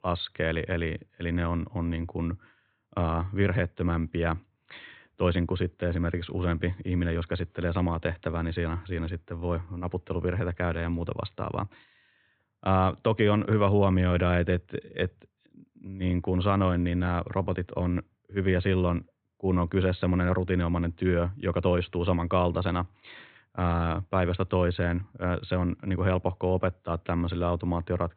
laskee eli, eli, eli ne on, on niin kuin, ä, virheettömämpiä, toisin kuin sitten esimerkiksi useampi ihminen, jos käsittelee samaa tehtävää, niin siinä, siinä sitten voi naputteluvirheitä käydä ja muuta vastaavaa. Ä, toki on hyvä huomioida, että, että, että niin kuin sanoin, niin nämä robotit on hyviä silloin, kun on kyseessä sellainen rutiiniomainen työ, joka toistuu samankaltaisena päivästä toiseen. Se on niin helpohko helppo opettaa tämmöisille